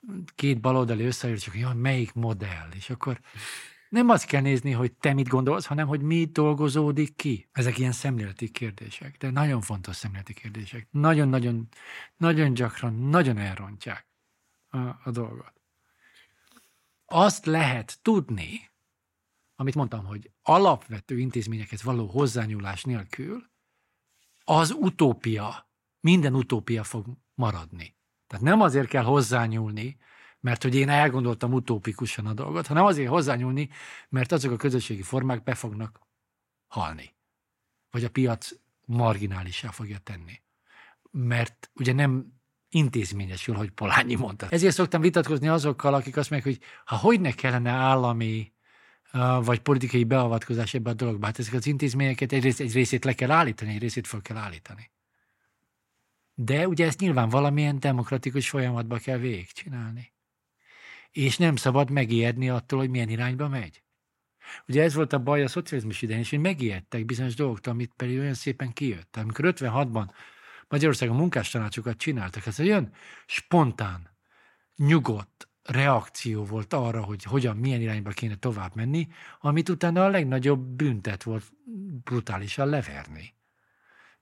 két baloldali összeér, és akkor melyik modell, és akkor. Nem azt kell nézni, hogy te mit gondolsz, hanem hogy mi dolgozódik ki. Ezek ilyen szemléleti kérdések, de nagyon fontos szemléleti kérdések. Nagyon-nagyon gyakran nagyon elrontják a, a dolgot. Azt lehet tudni, amit mondtam, hogy alapvető intézményekhez való hozzányúlás nélkül az utópia, minden utópia fog maradni. Tehát nem azért kell hozzányúlni, mert hogy én elgondoltam utópikusan a dolgot, hanem azért hozzányúlni, mert azok a közösségi formák be fognak halni. Vagy a piac marginálisá fogja tenni. Mert ugye nem intézményesül, hogy Polányi mondta. Ezért szoktam vitatkozni azokkal, akik azt meg, hogy ha hogy ne kellene állami vagy politikai beavatkozás ebbe a dologba, hát ezek az intézményeket egy, rész, egy részét le kell állítani, egy részét fel kell állítani. De ugye ezt nyilván valamilyen demokratikus folyamatba kell végigcsinálni. És nem szabad megijedni attól, hogy milyen irányba megy. Ugye ez volt a baj a szocializmus idején, és hogy megijedtek bizonyos dolgoktól, amit pedig olyan szépen kijött. Amikor 56-ban Magyarországon munkástanácsokat csináltak, ez egy olyan spontán, nyugodt reakció volt arra, hogy hogyan, milyen irányba kéne tovább menni, amit utána a legnagyobb büntet volt brutálisan leverni